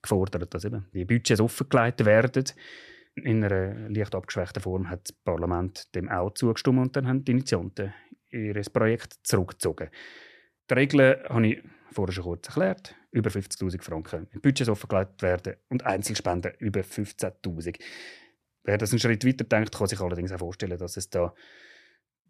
gefordert, dass eben die Budgets offengelegt werden. In einer leicht abgeschwächten Form hat das Parlament dem auch zugestimmt und dann haben die Initiativen Ihr Projekt zurückzogen. Die Regeln habe ich vorher schon kurz erklärt: über 50.000 Franken im Budget offen gelegt werden und Einzelspender über 15.000. Wer das einen Schritt weiter denkt, kann sich allerdings auch vorstellen, dass es da